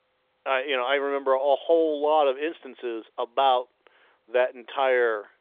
uh, you know i remember a whole lot of instances about that entire